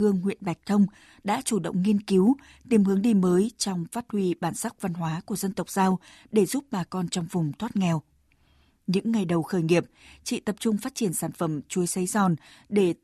huyện Bạch Thông đã chủ động nghiên cứu, tìm hướng đi mới trong phát huy bản sắc văn hóa của dân tộc giao để giúp bà con trong vùng thoát nghèo. Những ngày đầu khởi nghiệp, chị tập trung phát triển sản phẩm chuối sấy giòn để